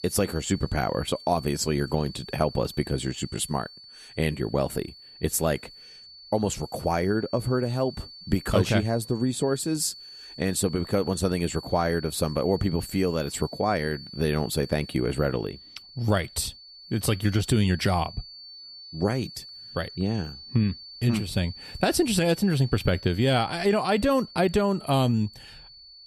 it's like her superpower so obviously you're going to help us because you're super smart and you're wealthy it's like Almost required of her to help because okay. she has the resources, and so because when something is required of somebody or people feel that it's required, they don't say thank you as readily. Right. It's like you're just doing your job. Right. Right. Yeah. Hmm. Interesting. Hmm. That's interesting. That's interesting perspective. Yeah. I, you know, I don't. I don't. Um.